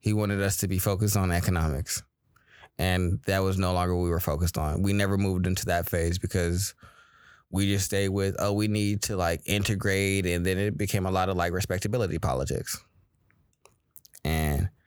He wanted us to be focused on economics. And that was no longer what we were focused on. We never moved into that phase because we just stayed with, oh, we need to like integrate. And then it became a lot of like respectability politics. And,